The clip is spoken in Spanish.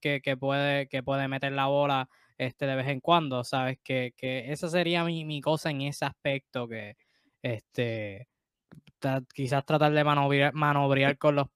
que, que puede que puede meter la bola, este, de vez en cuando, ¿sabes? Que, que esa sería mi, mi cosa en ese aspecto que, este... Quizás tratar de manobrear con los